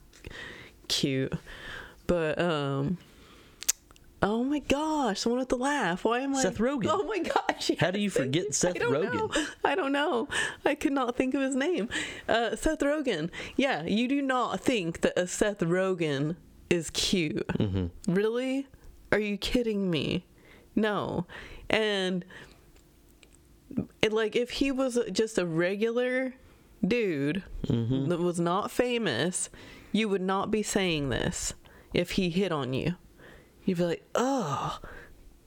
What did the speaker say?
cute but um, oh my gosh someone with the laugh why am i seth like, rogen oh my gosh yes. how do you forget seth rogen i don't know i could not think of his name uh, seth rogen yeah you do not think that a seth rogen is cute mm-hmm. really are you kidding me no and it, like if he was just a regular dude mm-hmm. that was not famous, you would not be saying this. If he hit on you, you'd be like, "Oh